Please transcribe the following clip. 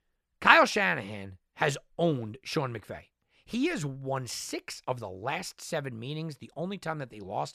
Kyle Shanahan has owned Sean McVay. He has won six of the last seven meetings. The only time that they